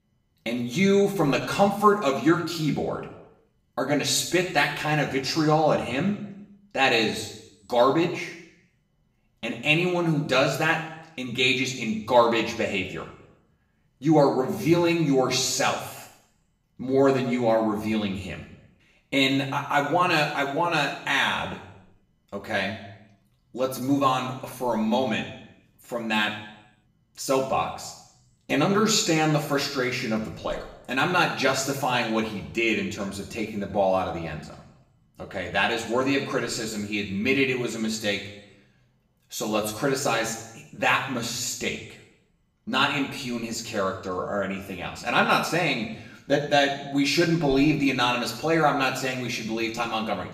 And you, from the comfort of your keyboard, are going to spit that kind of vitriol at him that is garbage and anyone who does that engages in garbage behavior you are revealing yourself more than you are revealing him and I, I wanna i wanna add okay let's move on for a moment from that soapbox and understand the frustration of the player and i'm not justifying what he did in terms of taking the ball out of the end zone okay that is worthy of criticism he admitted it was a mistake so let's criticize that mistake not impugn his character or anything else and i'm not saying that that we shouldn't believe the anonymous player i'm not saying we should believe ty montgomery